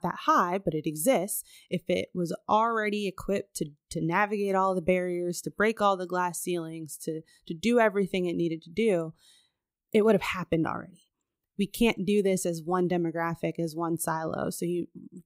that high but it exists if it was already equipped to to navigate all the barriers to break all the glass ceilings to to do everything it needed to do it would have happened already we can't do this as one demographic as one silo so you,